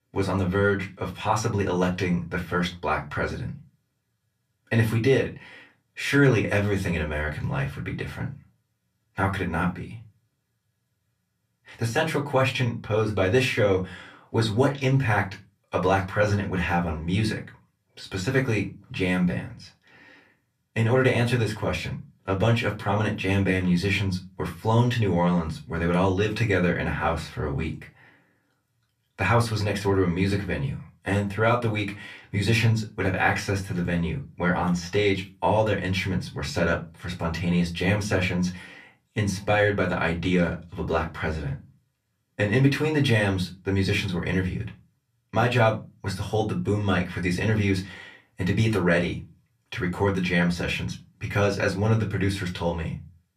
was on the verge of possibly electing the first black president. And if we did, surely everything in American life would be different. How could it not be? The central question posed by this show. Was what impact a black president would have on music, specifically jam bands? In order to answer this question, a bunch of prominent jam band musicians were flown to New Orleans where they would all live together in a house for a week. The house was next door to a music venue, and throughout the week, musicians would have access to the venue where on stage all their instruments were set up for spontaneous jam sessions inspired by the idea of a black president. And in between the jams, the musicians were interviewed. My job was to hold the boom mic for these interviews and to be at the ready to record the jam sessions because, as one of the producers told me,